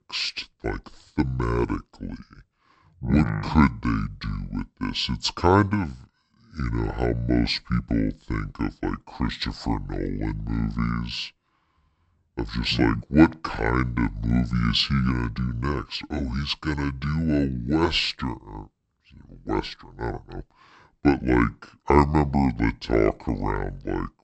Like thematically, what mm-hmm. could they do with this? It's kind of you know how most people think of like Christopher Nolan movies, of just mm-hmm. like what kind of movie is he gonna do next? Oh, he's gonna do a western. Or western, I don't know. But like I remember the talk around